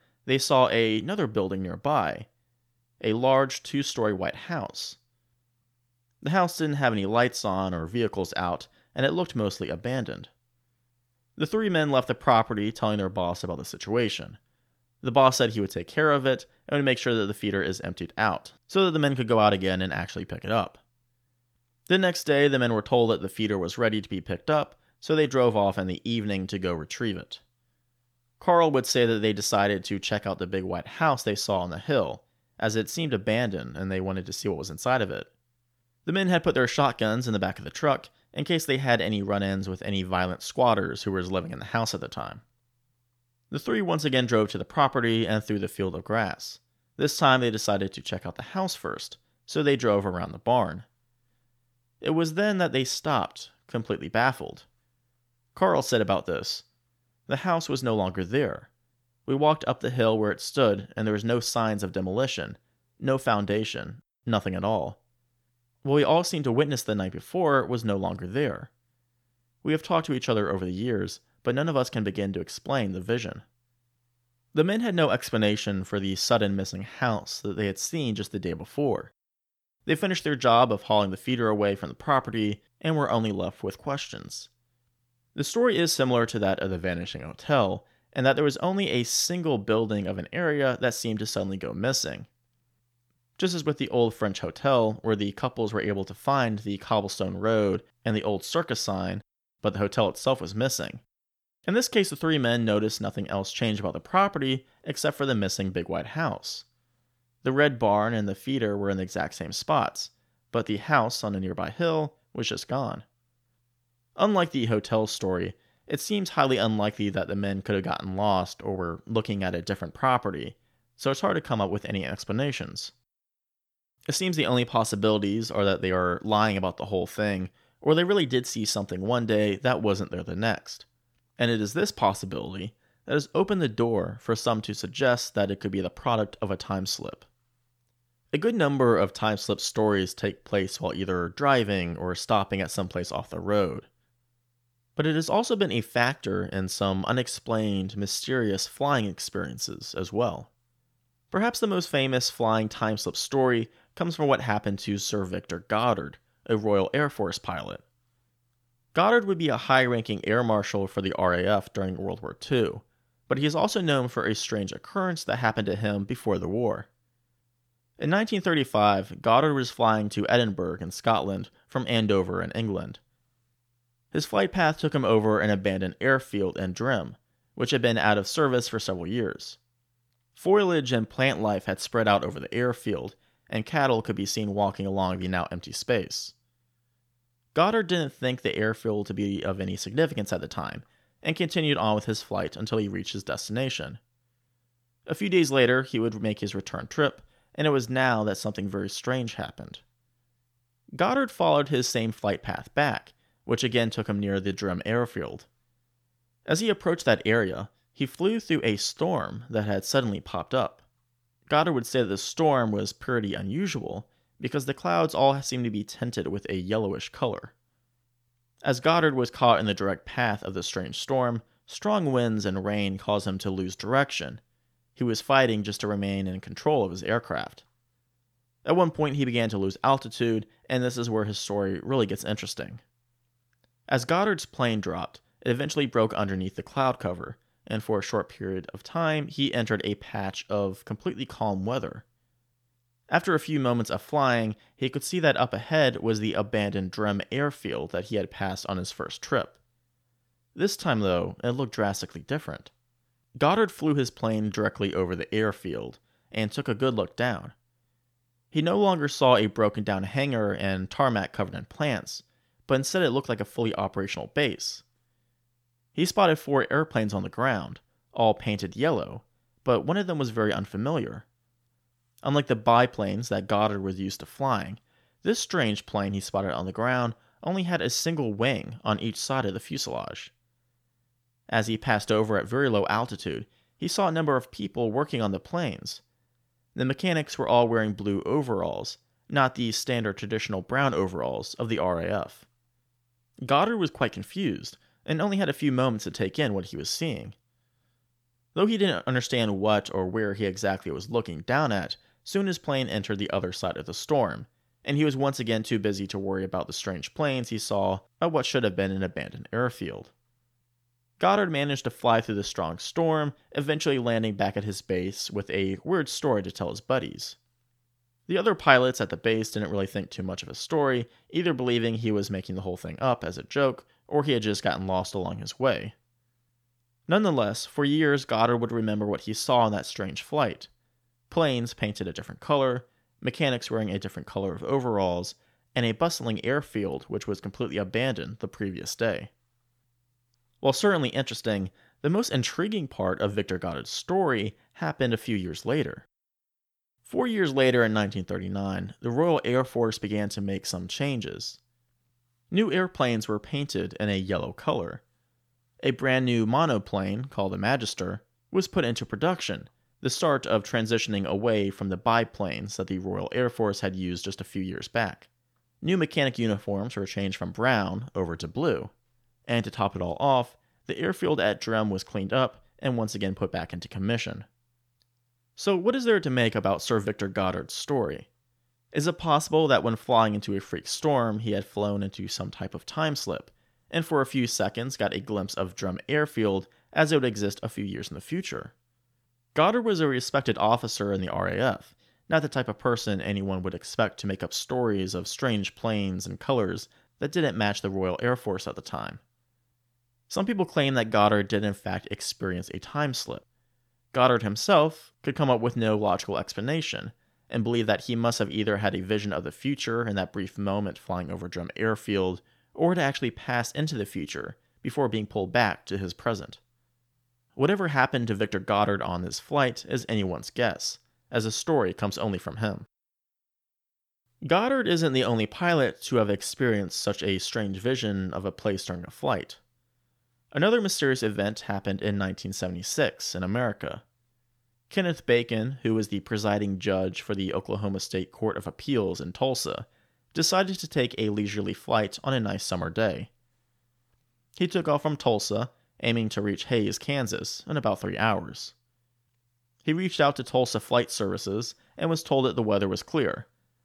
they saw another building nearby, a large two story white house. The house didn't have any lights on or vehicles out, and it looked mostly abandoned. The three men left the property telling their boss about the situation. The boss said he would take care of it and would make sure that the feeder is emptied out so that the men could go out again and actually pick it up. The next day, the men were told that the feeder was ready to be picked up, so they drove off in the evening to go retrieve it. Carl would say that they decided to check out the big white house they saw on the hill, as it seemed abandoned and they wanted to see what was inside of it. The men had put their shotguns in the back of the truck in case they had any run ins with any violent squatters who were living in the house at the time. The three once again drove to the property and through the field of grass. This time they decided to check out the house first, so they drove around the barn. It was then that they stopped, completely baffled. Carl said about this. The house was no longer there. We walked up the hill where it stood, and there was no signs of demolition, no foundation, nothing at all. What we all seemed to witness the night before was no longer there. We have talked to each other over the years, but none of us can begin to explain the vision. The men had no explanation for the sudden missing house that they had seen just the day before. They finished their job of hauling the feeder away from the property, and were only left with questions. The story is similar to that of the vanishing hotel and that there was only a single building of an area that seemed to suddenly go missing. Just as with the old French hotel, where the couples were able to find the cobblestone road and the old circus sign, but the hotel itself was missing. In this case the three men noticed nothing else change about the property except for the missing big white house. The red barn and the feeder were in the exact same spots, but the house on a nearby hill was just gone unlike the hotel story, it seems highly unlikely that the men could have gotten lost or were looking at a different property, so it's hard to come up with any explanations. it seems the only possibilities are that they are lying about the whole thing, or they really did see something one day, that wasn't there the next. and it is this possibility that has opened the door for some to suggest that it could be the product of a time slip. a good number of time slip stories take place while either driving or stopping at some place off the road but it has also been a factor in some unexplained mysterious flying experiences as well perhaps the most famous flying time slip story comes from what happened to sir victor goddard a royal air force pilot goddard would be a high-ranking air marshal for the raf during world war ii but he is also known for a strange occurrence that happened to him before the war in nineteen thirty five goddard was flying to edinburgh in scotland from andover in england his flight path took him over an abandoned airfield in Drim, which had been out of service for several years. Foliage and plant life had spread out over the airfield, and cattle could be seen walking along the now empty space. Goddard didn't think the airfield to be of any significance at the time, and continued on with his flight until he reached his destination. A few days later, he would make his return trip, and it was now that something very strange happened. Goddard followed his same flight path back. Which again took him near the Drem airfield. As he approached that area, he flew through a storm that had suddenly popped up. Goddard would say that the storm was pretty unusual because the clouds all seemed to be tinted with a yellowish color. As Goddard was caught in the direct path of the strange storm, strong winds and rain caused him to lose direction. He was fighting just to remain in control of his aircraft. At one point, he began to lose altitude, and this is where his story really gets interesting. As Goddard's plane dropped, it eventually broke underneath the cloud cover, and for a short period of time, he entered a patch of completely calm weather. After a few moments of flying, he could see that up ahead was the abandoned Drem airfield that he had passed on his first trip. This time, though, it looked drastically different. Goddard flew his plane directly over the airfield and took a good look down. He no longer saw a broken down hangar and tarmac covered in plants. But instead, it looked like a fully operational base. He spotted four airplanes on the ground, all painted yellow, but one of them was very unfamiliar. Unlike the biplanes that Goddard was used to flying, this strange plane he spotted on the ground only had a single wing on each side of the fuselage. As he passed over at very low altitude, he saw a number of people working on the planes. The mechanics were all wearing blue overalls, not the standard traditional brown overalls of the RAF. Goddard was quite confused, and only had a few moments to take in what he was seeing. Though he didn't understand what or where he exactly was looking down at, soon his plane entered the other side of the storm, and he was once again too busy to worry about the strange planes he saw at what should have been an abandoned airfield. Goddard managed to fly through the strong storm, eventually landing back at his base with a weird story to tell his buddies. The other pilots at the base didn't really think too much of his story, either believing he was making the whole thing up as a joke, or he had just gotten lost along his way. Nonetheless, for years Goddard would remember what he saw in that strange flight planes painted a different color, mechanics wearing a different color of overalls, and a bustling airfield which was completely abandoned the previous day. While certainly interesting, the most intriguing part of Victor Goddard's story happened a few years later. Four years later, in 1939, the Royal Air Force began to make some changes. New airplanes were painted in a yellow color. A brand new monoplane, called the Magister, was put into production, the start of transitioning away from the biplanes that the Royal Air Force had used just a few years back. New mechanic uniforms were changed from brown over to blue. And to top it all off, the airfield at Drem was cleaned up and once again put back into commission. So, what is there to make about Sir Victor Goddard's story? Is it possible that when flying into a freak storm, he had flown into some type of time slip, and for a few seconds got a glimpse of Drum Airfield as it would exist a few years in the future? Goddard was a respected officer in the RAF, not the type of person anyone would expect to make up stories of strange planes and colors that didn't match the Royal Air Force at the time. Some people claim that Goddard did, in fact, experience a time slip. Goddard himself could come up with no logical explanation, and believe that he must have either had a vision of the future in that brief moment flying over drum airfield, or to actually pass into the future before being pulled back to his present. Whatever happened to Victor Goddard on this flight is anyone's guess, as the story comes only from him. Goddard isn't the only pilot to have experienced such a strange vision of a place during a flight. Another mysterious event happened in 1976 in America. Kenneth Bacon, who was the presiding judge for the Oklahoma State Court of Appeals in Tulsa, decided to take a leisurely flight on a nice summer day. He took off from Tulsa, aiming to reach Hays, Kansas, in about 3 hours. He reached out to Tulsa Flight Services and was told that the weather was clear,